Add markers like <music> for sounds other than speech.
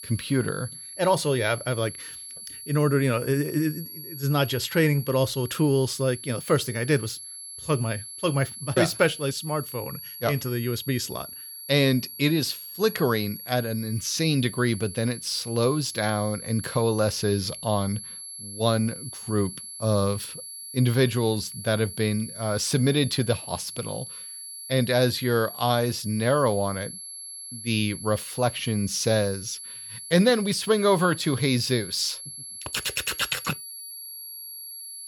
computer. And also, yeah, I've, I've like in order. You know, it, it, it, it's not just training, but also tools. Like you know, the first thing I did was. Plug my plug my, my yeah. specialized smartphone yeah. into the USB slot. And it is flickering at an insane degree, but then it slows down and coalesces on one group of individuals that have been uh, submitted to the hospital. And as your eyes narrow on it, the reflection says, and then we swing over to Jesus. <laughs>